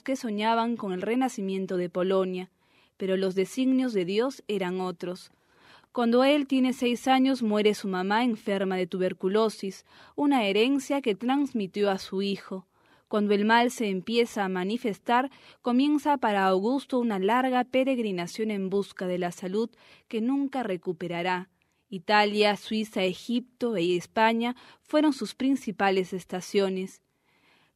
que soñaban con el renacimiento de Polonia, pero los designios de Dios eran otros. Cuando él tiene seis años, muere su mamá enferma de tuberculosis, una herencia que transmitió a su hijo. Cuando el mal se empieza a manifestar, comienza para Augusto una larga peregrinación en busca de la salud que nunca recuperará. Italia, Suiza, Egipto y e España fueron sus principales estaciones.